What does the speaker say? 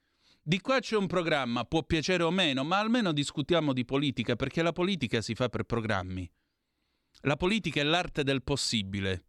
Di qua c'è un programma, può piacere o meno, ma almeno discutiamo di politica, perché la politica si fa per programmi. La politica è l'arte del possibile.